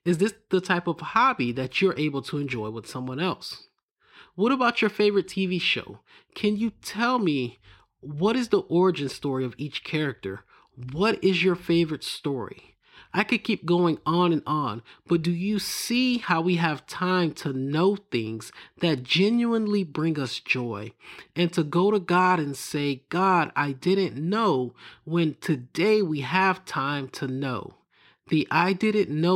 Is this the type of hobby that you're able to enjoy with someone else? What about your favorite TV show? Can you tell me? What is the origin story of each character? What is your favorite story? I could keep going on and on, but do you see how we have time to know things that genuinely bring us joy and to go to God and say, God, I didn't know when today we have time to know? The I didn't